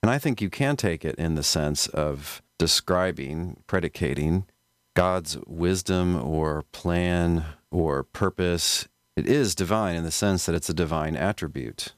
And I think you can take it in the sense of describing, predicating God's wisdom or plan or purpose. It is divine in the sense that it's a divine attribute.